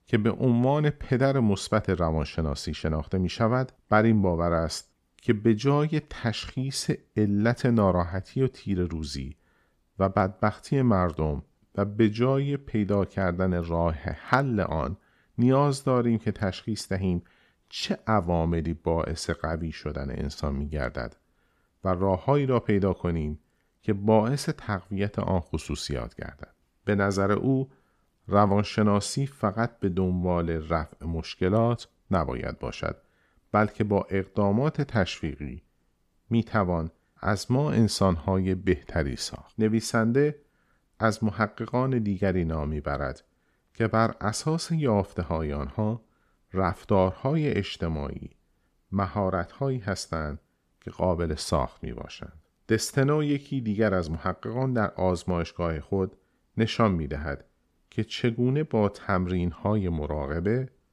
که به عنوان پدر مثبت روانشناسی شناخته می شود بر این باور است که به جای تشخیص علت ناراحتی و تیر روزی و بدبختی مردم و به جای پیدا کردن راه حل آن نیاز داریم که تشخیص دهیم چه عواملی باعث قوی شدن انسان می گردد و راههایی را پیدا کنیم که باعث تقویت آن خصوصیات گردد به نظر او روانشناسی فقط به دنبال رفع مشکلات نباید باشد بلکه با اقدامات تشویقی می توان از ما انسان های بهتری ساخت نویسنده از محققان دیگری نامی برد که بر اساس یافته های آنها رفتارهای اجتماعی مهارتهایی هستند که قابل ساخت می باشند. دستنو یکی دیگر از محققان در آزمایشگاه خود نشان می دهد که چگونه با تمرین های مراقبه